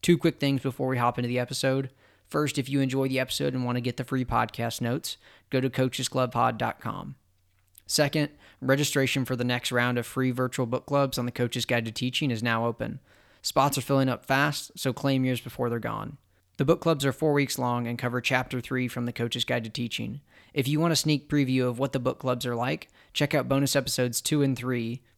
Two quick things before we hop into the episode. First, if you enjoy the episode and want to get the free podcast notes, go to coachesclubpod.com. Second, registration for the next round of free virtual book clubs on The Coach's Guide to Teaching is now open. Spots are filling up fast, so claim yours before they're gone. The book clubs are four weeks long and cover Chapter 3 from The Coach's Guide to Teaching. If you want a sneak preview of what the book clubs are like, check out bonus episodes 2 and 3,